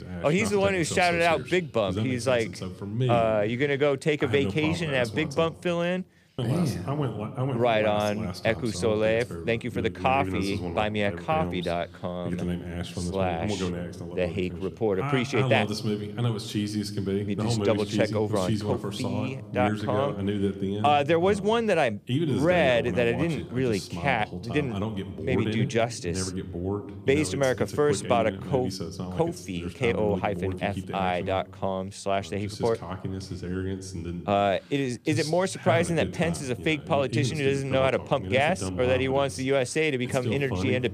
oh he's the one who shouted out big bump he's like uh, you're going to go take a vacation and have big bump fill in right on echo soleil thank you for the coffee buy me at slash the hake report appreciate that let me just double check over on ko-fi.com. Uh there was one that i read that i didn't really cap didn't maybe do justice based america first bought a Kofi. Co- Kofi K O hyphen dot com slash the Hague report. Uh, it is is it more surprising that Pence is a fake politician who doesn't know how to pump gas, or that he wants the USA to become energy